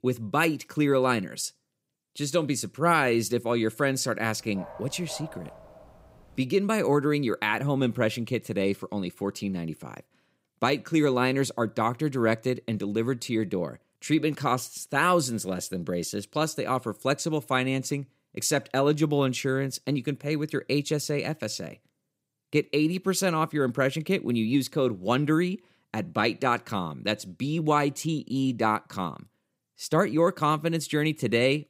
with bite clear aligners just don't be surprised if all your friends start asking what's your secret begin by ordering your at-home impression kit today for only $14.95 bite clear aligners are doctor directed and delivered to your door treatment costs thousands less than braces plus they offer flexible financing accept eligible insurance and you can pay with your hsa fsa Get 80% off your impression kit when you use code WONDERY at That's Byte.com. That's B-Y-T-E dot Start your confidence journey today